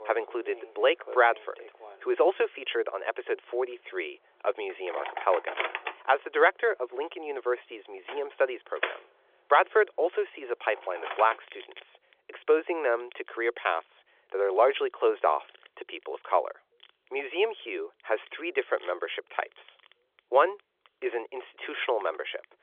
have included Blake Bradford, who is also featured on episode 43 of Museum Archipelago. As the director of Lincoln University's Museum Studies program, Bradford also sees a pipeline of black students, exposing them to career paths that are largely closed off to people of color. Museum Hue has three different membership types. One is an institutional membership,